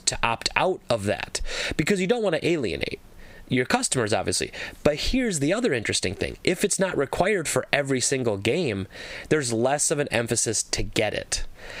to opt out of that because you don't want to alienate your customers obviously but here's the other interesting thing if it's not required for every single game there's less of an emphasis to get it